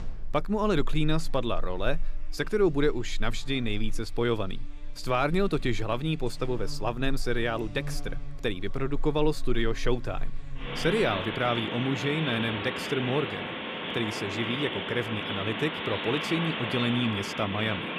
Pak mu ale do klína spadla role, se kterou bude už navždy nejvíce spojovaný. Stvárnil totiž hlavní postavu ve slavném seriálu Dexter, který vyprodukovalo studio Showtime. Seriál vypráví o muži jménem Dexter Morgan, který se živí jako krevní analytik pro policejní oddělení města Miami.